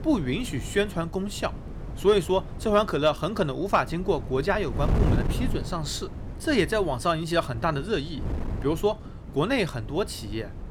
不允许宣传功效，所以说这款可乐很可能无法经过国家有关部门的批准上市，这也在网上引起了很大的热议。比如说国内很多企业。